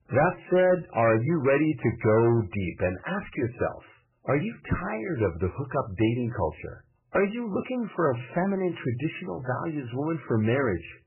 That said, are you ready to go deep and ask yourself Are you tired of the hookup dating culture? Are you looking for a feminine traditional values woman for marriage?